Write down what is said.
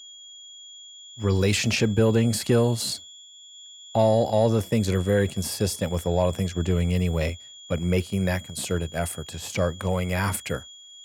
relationship building skills, all all the things that are very consistent with a lot of things we're doing anyway. But making that concerted effort to start going after